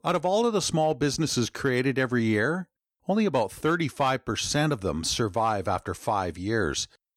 Out of all of the small businesses created every year, only about 35% of them survive after five years.